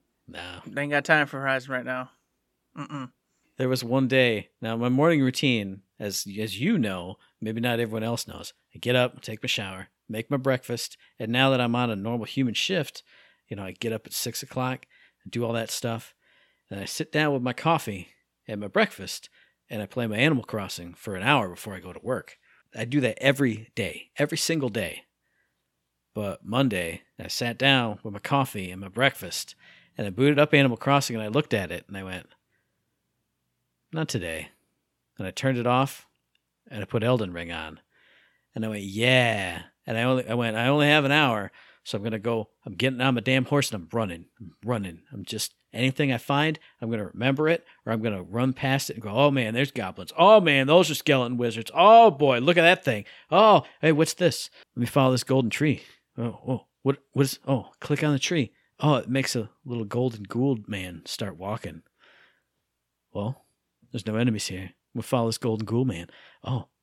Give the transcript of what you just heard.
nah i ain't got time for horizon right now. Mm-mm. there was one day now my morning routine as as you know maybe not everyone else knows i get up take my shower make my breakfast and now that i'm on a normal human shift you know i get up at six o'clock and do all that stuff and i sit down with my coffee and my breakfast and i play my animal crossing for an hour before i go to work. I do that every day, every single day. But Monday, I sat down with my coffee and my breakfast, and I booted up Animal Crossing and I looked at it and I went, "Not today." And I turned it off, and I put Elden Ring on, and I went, "Yeah." And I only, I went, I only have an hour, so I'm gonna go. I'm getting on my damn horse and I'm running, I'm running. I'm just. Anything I find, I'm gonna remember it, or I'm gonna run past it and go, oh man, there's goblins. Oh man, those are skeleton wizards. Oh boy, look at that thing. Oh, hey, what's this? Let me follow this golden tree. Oh, oh, what what is oh, click on the tree. Oh, it makes a little golden ghoul man start walking. Well, there's no enemies here. we we'll follow this golden ghoul man. Oh,